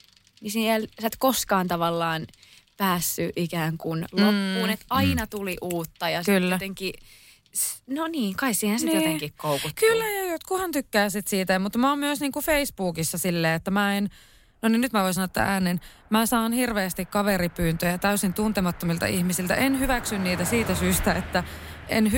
niin sä et koskaan tavallaan päässyt ikään kuin loppuun. Mm, että aina mm. tuli uutta ja sitten no niin, kai siihen sitten niin. jotenkin koukuttuu. Kyllä ja jotkuhan tykkää sitten siitä, mutta mä oon myös niin kuin Facebookissa silleen, että mä en, no niin nyt mä voin sanoa, että äänen, mä saan hirveästi kaveripyyntöjä täysin tuntemattomilta ihmisiltä. En hyväksy niitä siitä syystä, että en